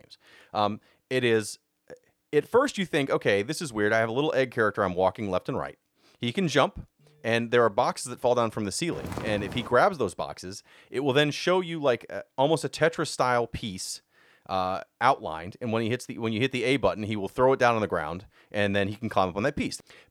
Um, it is, at first you think, okay, this is weird. I have a little egg character, I'm walking left and right. He can jump. And there are boxes that fall down from the ceiling, and if he grabs those boxes, it will then show you like a, almost a Tetris-style piece uh, outlined. And when he hits the when you hit the A button, he will throw it down on the ground, and then he can climb up on that piece.